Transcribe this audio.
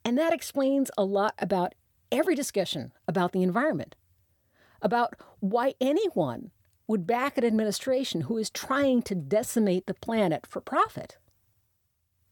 and that explains a lot about. Every discussion about the environment, about why anyone would back an administration who is trying to decimate the planet for profit.